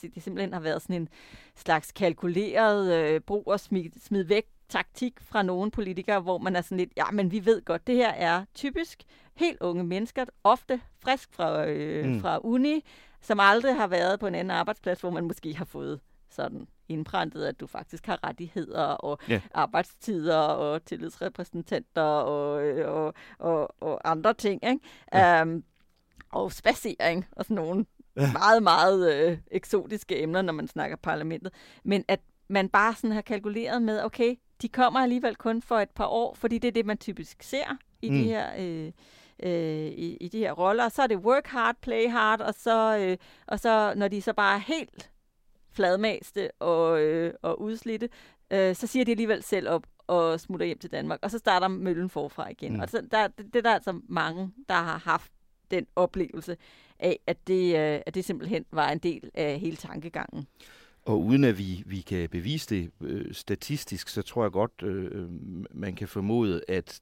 det simpelthen har været sådan en slags kalkuleret uh, brug og smid, smide væk taktik fra nogle politikere, hvor man er sådan lidt, ja, men vi ved godt, det her er typisk helt unge mennesker, ofte frisk fra, øh, mm. fra uni, som aldrig har været på en anden arbejdsplads, hvor man måske har fået sådan indpræntet, at du faktisk har rettigheder og yeah. arbejdstider og tillidsrepræsentanter og, øh, og, og, og andre ting. Ikke? Ja. Um, og spacering og sådan nogle ja. meget, meget øh, eksotiske emner, når man snakker parlamentet. Men at man bare sådan har kalkuleret med, okay, de kommer alligevel kun for et par år, fordi det er det, man typisk ser i, mm. de, her, øh, øh, i, i de her roller. Og så er det work hard, play hard, og så, øh, og så når de så bare er helt fladmaste og, øh, og udslitte, øh, så siger de alligevel selv op og smutter hjem til Danmark, og så starter møllen forfra igen. Mm. Og så der, det er der altså mange, der har haft den oplevelse af, at det, øh, at det simpelthen var en del af hele tankegangen og uden at vi, vi kan bevise det øh, statistisk så tror jeg godt øh, man kan formode, at